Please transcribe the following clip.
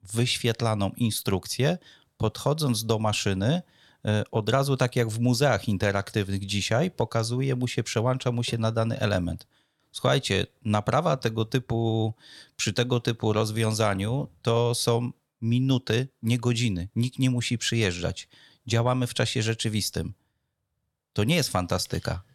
wyświetlaną instrukcję, podchodząc do maszyny od razu tak jak w muzeach interaktywnych dzisiaj, pokazuje mu się, przełącza mu się na dany element. Słuchajcie, naprawa tego typu przy tego typu rozwiązaniu to są minuty, nie godziny. Nikt nie musi przyjeżdżać. Działamy w czasie rzeczywistym. To nie jest fantastyka,